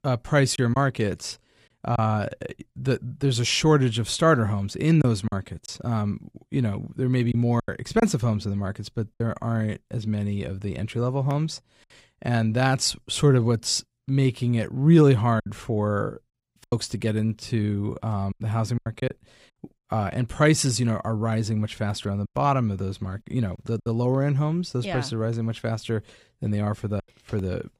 uh, pricier markets, uh, the, there's a shortage of starter homes in those markets. Um, you know, there may be more expensive homes in the markets, but there aren't as many of the entry level homes. And that's sort of what's making it really hard for folks to get into um, the housing market. Uh, and prices, you know, are rising much faster on the bottom of those markets. You know, the, the lower end homes, those yeah. prices are rising much faster than they are for the for the